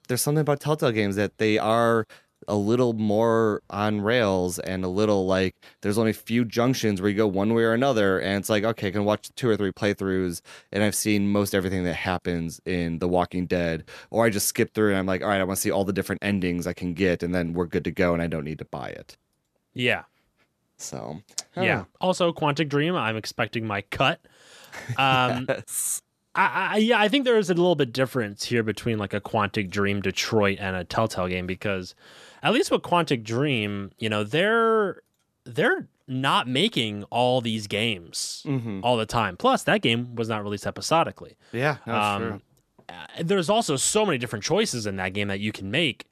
there's something about telltale games that they are a little more on rails and a little like there's only a few junctions where you go one way or another and it's like okay i can watch two or three playthroughs and i've seen most everything that happens in the walking dead or i just skip through and i'm like all right i want to see all the different endings i can get and then we're good to go and i don't need to buy it yeah so yeah know. also quantic dream i'm expecting my cut um, yes. I, I, yeah, I think there is a little bit difference here between like a Quantic Dream Detroit and a Telltale game because at least with Quantic Dream, you know they're they're not making all these games mm-hmm. all the time. Plus, that game was not released episodically. Yeah, that's um, true. There's also so many different choices in that game that you can make,